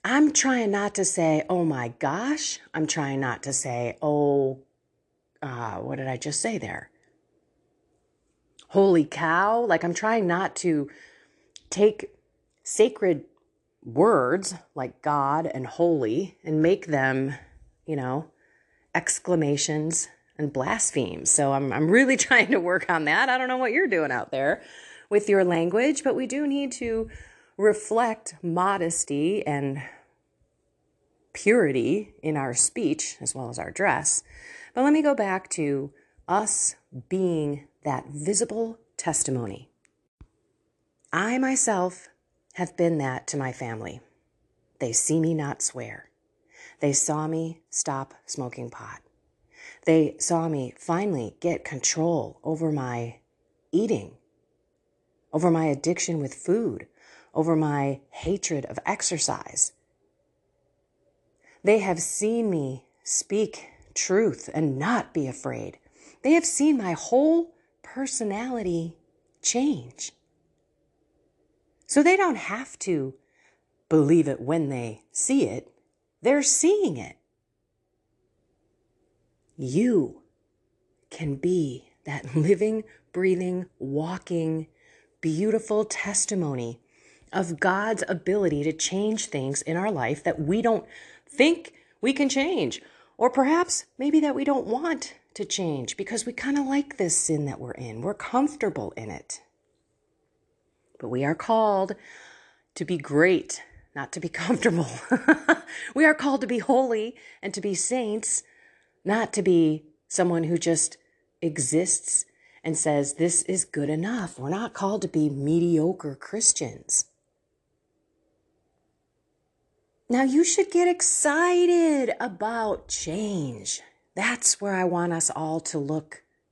I'm trying not to say, oh my gosh, I'm trying not to say, oh, uh, what did I just say there? Holy cow. Like, I'm trying not to take sacred. Words like God and holy, and make them, you know, exclamations and blasphemes. So, I'm, I'm really trying to work on that. I don't know what you're doing out there with your language, but we do need to reflect modesty and purity in our speech as well as our dress. But let me go back to us being that visible testimony. I myself. Have been that to my family. They see me not swear. They saw me stop smoking pot. They saw me finally get control over my eating, over my addiction with food, over my hatred of exercise. They have seen me speak truth and not be afraid. They have seen my whole personality change. So, they don't have to believe it when they see it. They're seeing it. You can be that living, breathing, walking, beautiful testimony of God's ability to change things in our life that we don't think we can change. Or perhaps maybe that we don't want to change because we kind of like this sin that we're in, we're comfortable in it. But we are called to be great, not to be comfortable. we are called to be holy and to be saints, not to be someone who just exists and says, This is good enough. We're not called to be mediocre Christians. Now, you should get excited about change. That's where I want us all to look